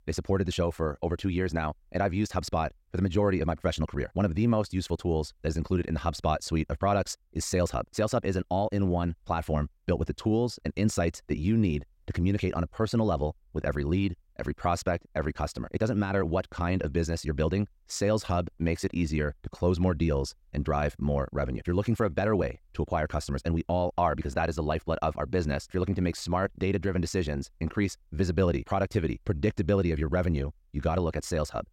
They supported the show for over two years now, and I've used HubSpot for the majority of my professional career. One of the most useful tools that is included in the HubSpot suite of products is Sales Hub. Sales Hub is an all in one platform built with the tools and insights that you need to communicate on a personal level with every lead every prospect every customer it doesn't matter what kind of business you're building sales hub makes it easier to close more deals and drive more revenue if you're looking for a better way to acquire customers and we all are because that is the lifeblood of our business if you're looking to make smart data driven decisions increase visibility productivity predictability of your revenue you gotta look at sales hub